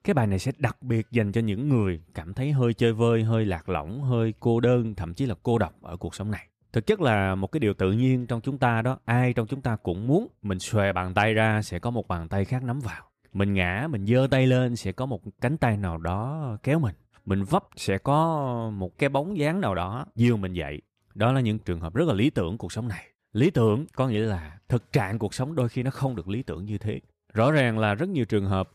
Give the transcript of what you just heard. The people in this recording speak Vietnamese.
cái bài này sẽ đặc biệt dành cho những người cảm thấy hơi chơi vơi, hơi lạc lõng hơi cô đơn, thậm chí là cô độc ở cuộc sống này. Thực chất là một cái điều tự nhiên trong chúng ta đó, ai trong chúng ta cũng muốn mình xòe bàn tay ra sẽ có một bàn tay khác nắm vào. Mình ngã, mình dơ tay lên sẽ có một cánh tay nào đó kéo mình mình vấp sẽ có một cái bóng dáng nào đó dìu mình dậy đó là những trường hợp rất là lý tưởng cuộc sống này lý tưởng có nghĩa là thực trạng cuộc sống đôi khi nó không được lý tưởng như thế rõ ràng là rất nhiều trường hợp